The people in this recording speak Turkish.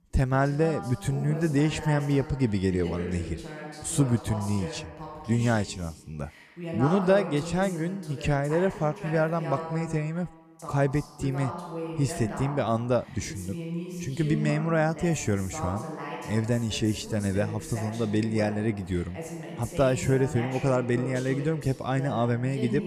Temelde bütünlüğünde değişmeyen bir yapı gibi geliyor bana nehir. Su bütünlüğü için. Dünya için aslında. Bunu da geçen gün hikayelere farklı bir yerden bakmayı teminimi kaybettiğimi hissettiğim bir anda düşündüm. Çünkü bir memur hayatı yaşıyorum şu an. Evden işe işten eve hafta sonunda belli yerlere gidiyorum. Hatta şöyle söyleyeyim o kadar belli yerlere gidiyorum ki hep aynı AVM'ye gidip